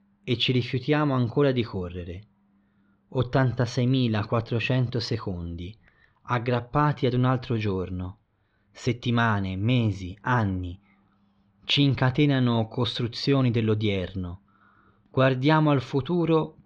e ci rifiutiamo ancora di correre. 86.400 secondi, aggrappati ad un altro giorno, settimane, mesi, anni, ci incatenano costruzioni dell'odierno. Guardiamo al futuro